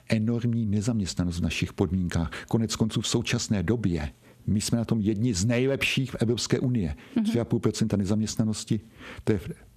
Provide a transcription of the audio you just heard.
enormní nezaměstnanost v našich podmínkách. Konec konců v současné době my jsme na tom jedni z nejlepších v Evropské unii. 3,5% nezaměstnanosti, to je